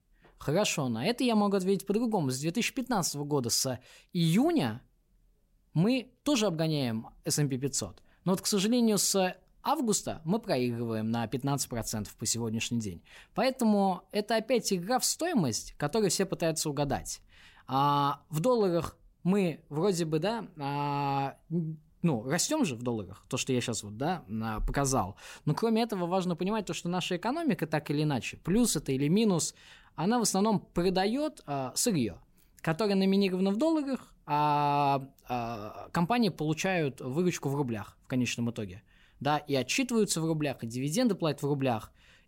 Хорошо, на это я могу ответить по-другому. С 2015 года, с июня, мы тоже обгоняем S&P 500. Но вот, к сожалению, с августа мы проигрываем на 15% по сегодняшний день. Поэтому это опять игра в стоимость, которую все пытаются угадать. А в долларах мы вроде бы, да... А... Ну, растем же в долларах, то, что я сейчас вот, да, показал, но кроме этого важно понимать то, что наша экономика, так или иначе, плюс это или минус, она в основном продает а, сырье, которое номинировано в долларах, а, а компании получают выручку в рублях в конечном итоге, да, и отчитываются в рублях, и дивиденды платят в рублях,